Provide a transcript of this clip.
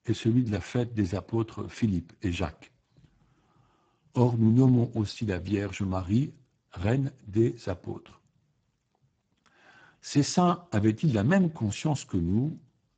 est celui de la fête des apôtres Philippe et Jacques. Or, nous nommons aussi la Vierge Marie. Reine des Apôtres. Ces saints avaient-ils la même conscience que nous